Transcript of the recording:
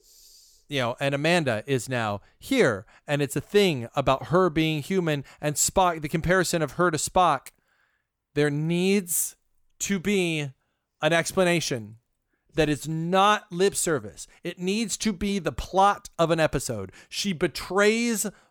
You know, and Amanda is now here, and it's a thing about her being human and Spock, the comparison of her to Spock. There needs to be an explanation that is not lip service, it needs to be the plot of an episode. She betrays